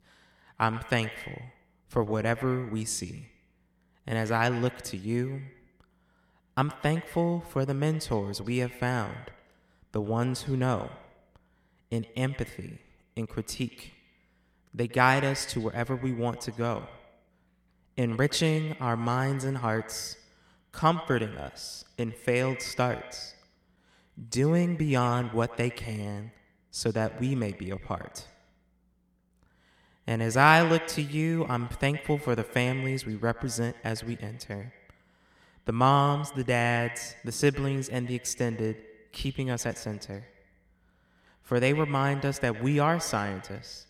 I'm thankful for whatever we see. And as I look to you, I'm thankful for the mentors we have found, the ones who know. In empathy, in critique, they guide us to wherever we want to go. Enriching our minds and hearts, comforting us in failed starts, doing beyond what they can so that we may be a part. And as I look to you, I'm thankful for the families we represent as we enter the moms, the dads, the siblings, and the extended, keeping us at center. For they remind us that we are scientists